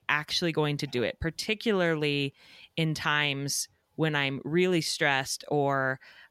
actually going to do it particularly in times when i'm really stressed or